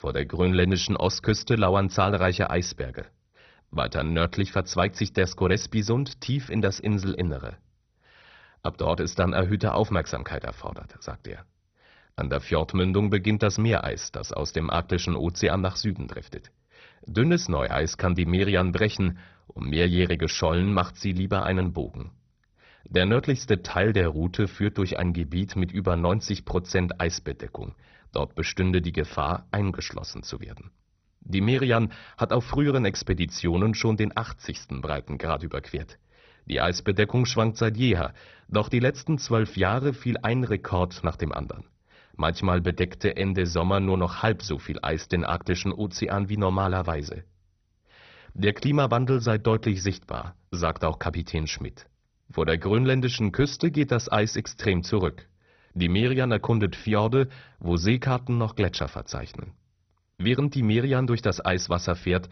Vor der grönländischen Ostküste lauern zahlreiche Eisberge. Weiter nördlich verzweigt sich der Sund tief in das Inselinnere. Ab dort ist dann erhöhte Aufmerksamkeit erfordert, sagt er. An der Fjordmündung beginnt das Meereis, das aus dem arktischen Ozean nach Süden driftet. Dünnes Neueis kann die Merian brechen, um mehrjährige Schollen macht sie lieber einen Bogen. Der nördlichste Teil der Route führt durch ein Gebiet mit über 90 Prozent Eisbedeckung, dort bestünde die Gefahr, eingeschlossen zu werden. Die Merian hat auf früheren Expeditionen schon den 80. Breitengrad überquert. Die Eisbedeckung schwankt seit jeher, doch die letzten zwölf Jahre fiel ein Rekord nach dem anderen. Manchmal bedeckte Ende Sommer nur noch halb so viel Eis den arktischen Ozean wie normalerweise. Der Klimawandel sei deutlich sichtbar, sagt auch Kapitän Schmidt. Vor der grönländischen Küste geht das Eis extrem zurück. Die Merian erkundet Fjorde, wo Seekarten noch Gletscher verzeichnen. Während die Merian durch das Eiswasser fährt,